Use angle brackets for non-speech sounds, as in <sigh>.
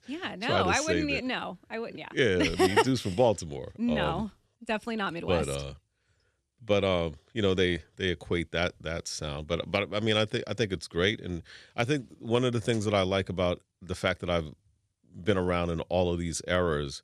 yeah no try to I say wouldn't that, y- no I wouldn't yeah <laughs> yeah I mean, he's from Baltimore no um, definitely not Midwest but um uh, uh, you know they they equate that that sound but but I mean I think I think it's great and I think one of the things that I like about the fact that I've been around in all of these eras